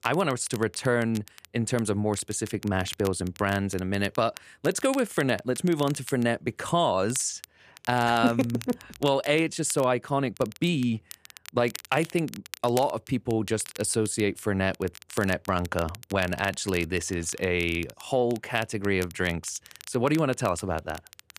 I want us to return in terms of more specific mash bills and brands in a minute, but let's go with Fernet. Let's move on to Fernet because um, well, A it's just so iconic, but B like I think a lot of people just associate fernet with fernet branca when actually this is a whole category of drinks. So what do you want to tell us about that?